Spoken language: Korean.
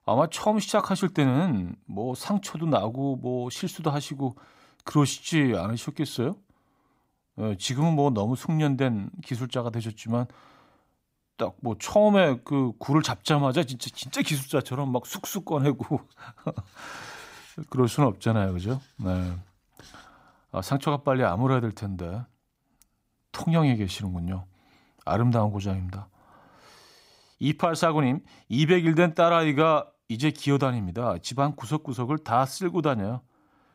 아마 처음 시작하실 때는 뭐 상처도 나고 뭐 실수도 하시고 그러시지 않으셨겠어요? 네, 지금은 뭐 너무 숙련된 기술자가 되셨지만 딱뭐 처음에 그 굴을 잡자마자 진짜 진짜 기술자처럼 막 쑥쑥 꺼내고 그럴 수는 없잖아요. 그죠? 네. 아, 상처가 빨리 아물어야 될 텐데. 통영에 계시는군요. 아름다운 고장입니다. 2849님, 2 0 0일된 딸아이가 이제 기어다닙니다. 집안 구석구석을 다 쓸고 다녀. 요